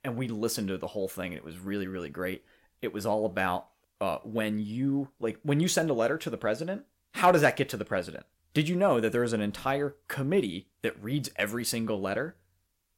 and we listened to the whole thing. and It was really really great. It was all about uh, when you like when you send a letter to the president. How does that get to the president? Did you know that there is an entire committee that reads every single letter?